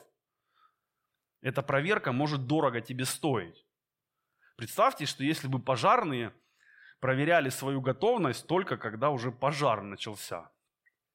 Эта проверка может дорого тебе стоить. Представьте, что если бы пожарные проверяли свою готовность только когда уже пожар начался.